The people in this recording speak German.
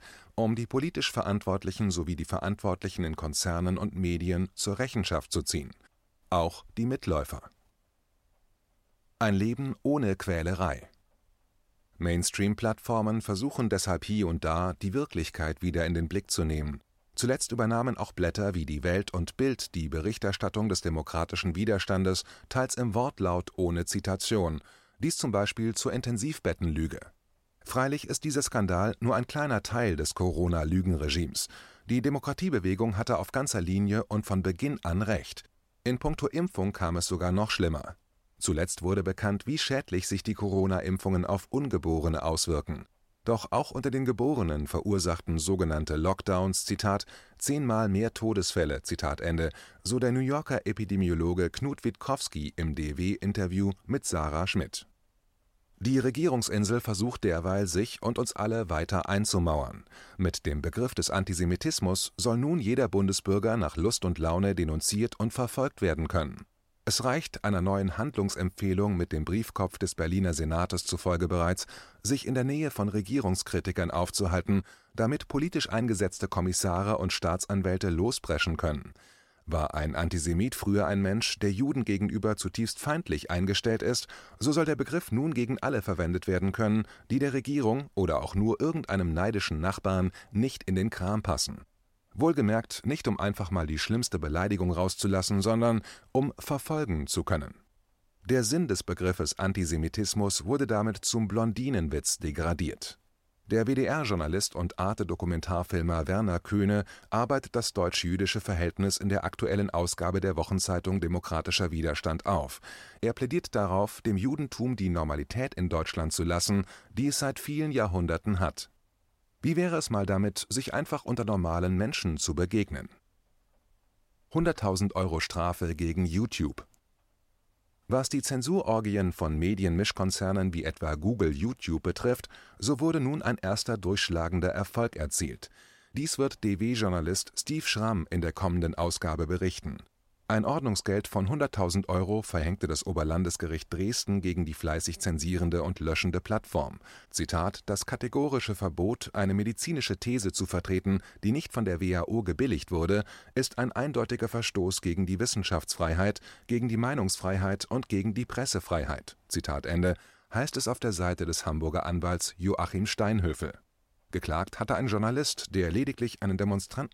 um die politisch Verantwortlichen sowie die Verantwortlichen in Konzernen und Medien zur Rechenschaft zu ziehen, auch die Mitläufer. Ein Leben ohne Quälerei. Mainstream-Plattformen versuchen deshalb hier und da, die Wirklichkeit wieder in den Blick zu nehmen. Zuletzt übernahmen auch Blätter wie die Welt und Bild die Berichterstattung des demokratischen Widerstandes, teils im Wortlaut ohne Zitation. Dies zum Beispiel zur Intensivbettenlüge. Freilich ist dieser Skandal nur ein kleiner Teil des Corona-Lügenregimes. Die Demokratiebewegung hatte auf ganzer Linie und von Beginn an recht. In puncto Impfung kam es sogar noch schlimmer. Zuletzt wurde bekannt, wie schädlich sich die Corona-Impfungen auf Ungeborene auswirken. Doch auch unter den Geborenen verursachten sogenannte Lockdowns, Zitat, zehnmal mehr Todesfälle, Zitat Ende, so der New Yorker Epidemiologe Knut Witkowski im DW-Interview mit Sarah Schmidt. Die Regierungsinsel versucht derweil, sich und uns alle weiter einzumauern. Mit dem Begriff des Antisemitismus soll nun jeder Bundesbürger nach Lust und Laune denunziert und verfolgt werden können. Es reicht einer neuen Handlungsempfehlung mit dem Briefkopf des Berliner Senates zufolge bereits, sich in der Nähe von Regierungskritikern aufzuhalten, damit politisch eingesetzte Kommissare und Staatsanwälte losbrechen können. War ein Antisemit früher ein Mensch, der Juden gegenüber zutiefst feindlich eingestellt ist, so soll der Begriff nun gegen alle verwendet werden können, die der Regierung oder auch nur irgendeinem neidischen Nachbarn nicht in den Kram passen. Wohlgemerkt, nicht um einfach mal die schlimmste Beleidigung rauszulassen, sondern um verfolgen zu können. Der Sinn des Begriffes Antisemitismus wurde damit zum Blondinenwitz degradiert. Der WDR-Journalist und Arte-Dokumentarfilmer Werner Köhne arbeitet das deutsch-jüdische Verhältnis in der aktuellen Ausgabe der Wochenzeitung Demokratischer Widerstand auf. Er plädiert darauf, dem Judentum die Normalität in Deutschland zu lassen, die es seit vielen Jahrhunderten hat. Wie wäre es mal damit, sich einfach unter normalen Menschen zu begegnen? 100.000 Euro Strafe gegen YouTube. Was die Zensurorgien von Medienmischkonzernen wie etwa Google, YouTube betrifft, so wurde nun ein erster durchschlagender Erfolg erzielt. Dies wird DW-Journalist Steve Schramm in der kommenden Ausgabe berichten. Ein Ordnungsgeld von 100.000 Euro verhängte das Oberlandesgericht Dresden gegen die fleißig zensierende und löschende Plattform. Zitat: Das kategorische Verbot, eine medizinische These zu vertreten, die nicht von der WHO gebilligt wurde, ist ein eindeutiger Verstoß gegen die Wissenschaftsfreiheit, gegen die Meinungsfreiheit und gegen die Pressefreiheit. Zitat Ende: heißt es auf der Seite des Hamburger Anwalts Joachim Steinhöfel. Geklagt hatte ein Journalist, der lediglich einen